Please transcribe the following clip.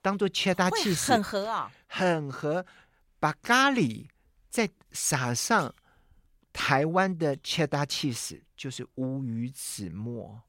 当做切搭起司，很合啊、哦，很合，把咖喱再撒上台湾的切搭起司，就是乌鱼子末。